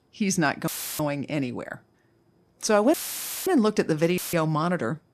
he's not going anywhere. So I went and looked at the video monitor